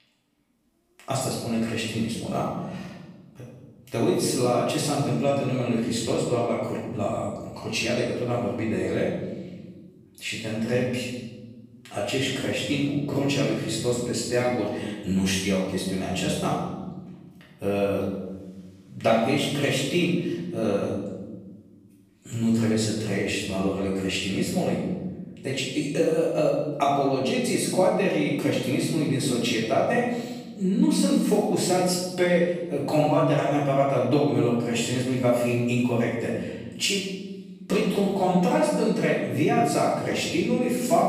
Asta spune creștinismul, da? Te uiți la ce s-a întâmplat în numele lui Hristos, doar la, cru- la crucia, de că tot am vorbit de ele, și te întrebi, acești creștini cu crucea lui Hristos peste steaguri nu știau chestiunea aceasta? Uh, dacă ești creștin, nu trebuie să trăiești valorile creștinismului? Deci, apologeții scoaterii creștinismului din societate nu sunt focusați pe combaterea neapărat a dogmelor creștinismului ca fiind incorrecte, ci printr-un contrast între viața creștinului,